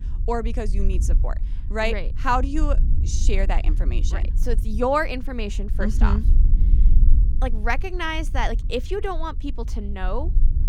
or because you need support, right? right. How do you share that information? Right. So it's your information first mm-hmm. off. Like recognize that like if you don't want people to know,